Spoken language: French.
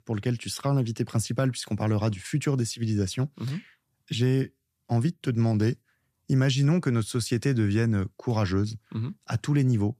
pour lequel tu seras l'invité principal puisqu'on parlera du futur des civilisations. Mm-hmm. J'ai envie de te demander, imaginons que notre société devienne courageuse mm-hmm. à tous les niveaux,